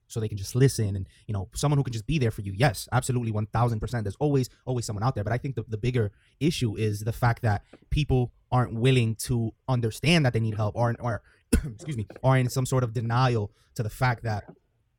so they can just listen. And, you know, someone who can just be there for you. Yes, absolutely. 1000%. There's always, always someone out there, but I think the, the bigger issue is the fact that people aren't willing to understand that they need help or, or, excuse me, or in some sort of denial to the fact that